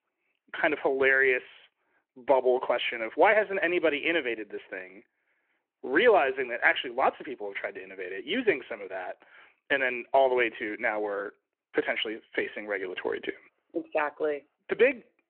kind of hilarious Bubble question of why hasn't anybody innovated this thing, realizing that actually lots of people have tried to innovate it using some of that, and then all the way to now we're potentially facing regulatory doom. Exactly. The big